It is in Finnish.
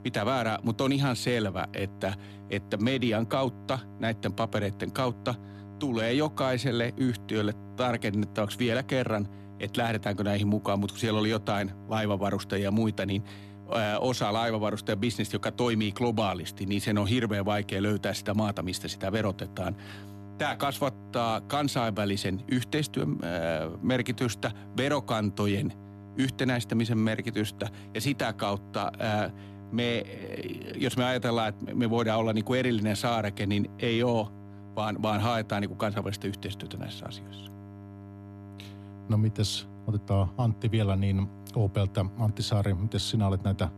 mitä väärää, mutta on ihan selvä, että, että median kautta, näiden papereiden kautta tulee jokaiselle yhtiölle tarkennettavaksi vielä kerran, että lähdetäänkö näihin mukaan, mutta kun siellä oli jotain laivavarustajia ja muita, niin äh, osa laivavarustajan business, joka toimii globaalisti, niin sen on hirveän vaikea löytää sitä maata, mistä sitä verotetaan. Tämä kasvattaa kansainvälisen yhteistyön äh, merkitystä, verokantojen yhtenäistämisen merkitystä ja sitä kautta äh, me, jos me ajatellaan, että me voidaan olla niin kuin erillinen saareke, niin ei ole, vaan, vaan haetaan niin kansainvälistä yhteistyötä näissä asioissa. No mites, otetaan Antti vielä niin O-Peltä. Antti Saari, mites sinä olet näitä